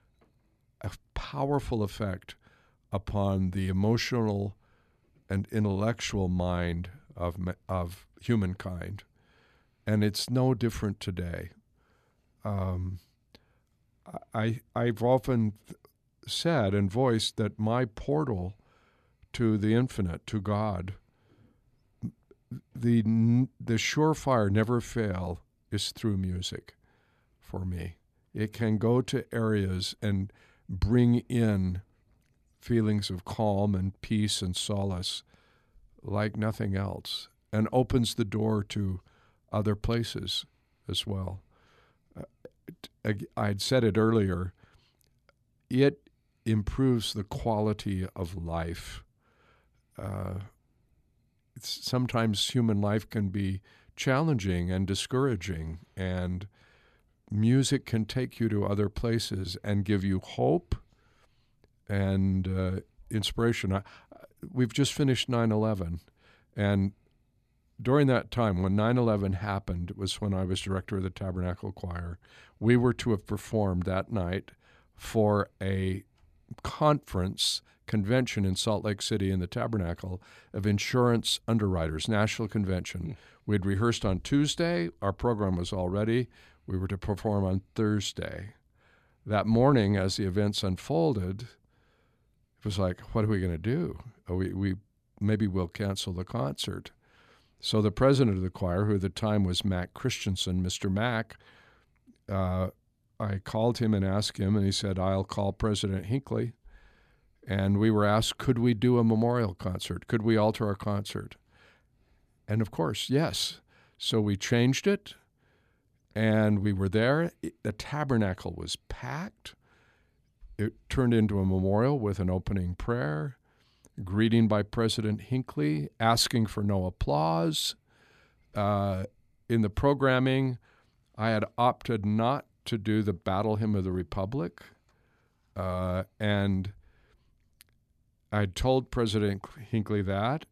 a powerful effect upon the emotional and intellectual mind. Of, of humankind. And it's no different today. Um, I, I've often said and voiced that my portal to the infinite, to God, the, the surefire, never fail, is through music for me. It can go to areas and bring in feelings of calm and peace and solace. Like nothing else, and opens the door to other places as well. Uh, I had said it earlier. It improves the quality of life. Uh, it's sometimes human life can be challenging and discouraging, and music can take you to other places and give you hope and uh, inspiration. I, We've just finished 9 11. And during that time, when 9 11 happened, it was when I was director of the Tabernacle Choir. We were to have performed that night for a conference convention in Salt Lake City in the Tabernacle of Insurance Underwriters, National Convention. We'd rehearsed on Tuesday. Our program was all ready. We were to perform on Thursday. That morning, as the events unfolded, was like, what are we going to do? Are we, we, maybe we'll cancel the concert. So the president of the choir, who at the time was Mack Christensen, Mr. Mack, uh, I called him and asked him, and he said, I'll call President Hinckley. And we were asked, could we do a memorial concert? Could we alter our concert? And of course, yes. So we changed it, and we were there. The tabernacle was packed. It turned into a memorial with an opening prayer, greeting by President Hinckley, asking for no applause. Uh, in the programming, I had opted not to do the battle hymn of the republic, uh, and I told President Hinckley that,